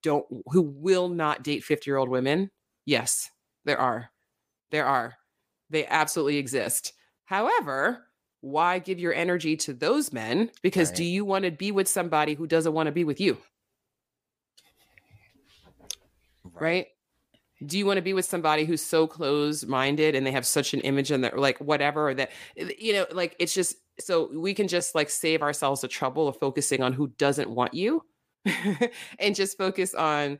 don't who will not date fifty year old women? Yes, there are. There are. They absolutely exist. However, why give your energy to those men? because right. do you want to be with somebody who doesn't want to be with you? Right? Do you want to be with somebody who's so closed minded and they have such an image and they' like whatever or that you know, like it's just so we can just like save ourselves the trouble of focusing on who doesn't want you. and just focus on